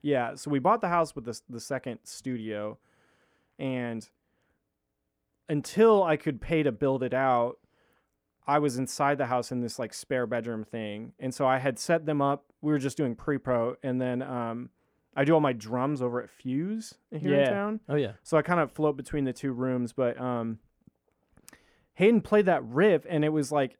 yeah. So we bought the house with the, the second studio and until I could pay to build it out, I was inside the house in this like spare bedroom thing. And so I had set them up. We were just doing pre-pro and then, um, I do all my drums over at fuse here yeah. in town. Oh yeah. So I kind of float between the two rooms, but, um, Hayden played that riff and it was like,